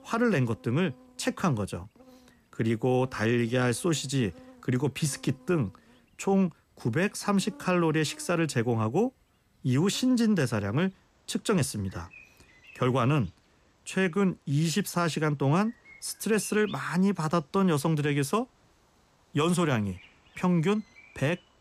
화를 낸것 등을 체크한 거죠. 그리고 달걀, 소시지, 그리고 비스킷 등총930 칼로리의 식사를 제공하고 이후 신진대사량을 측정했습니다. 결과는 최근 24시간 동안 스트레스를 많이 받았던 여성들에게서 연소량이 평균